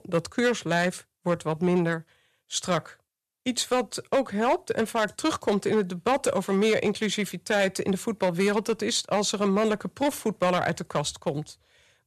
dat keurslijf wordt wat minder strak. Iets wat ook helpt en vaak terugkomt in het debat over meer inclusiviteit in de voetbalwereld, dat is als er een mannelijke profvoetballer uit de kast komt.